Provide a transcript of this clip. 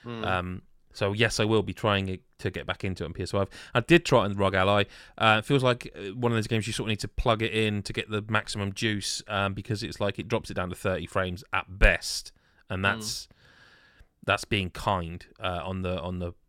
Mm. Um, So yes, I will be trying to get back into it on PS5. I did try it on Rogue Ally. Uh, It feels like one of those games you sort of need to plug it in to get the maximum juice um, because it's like it drops it down to thirty frames at best, and that's Mm. that's being kind uh, on the on the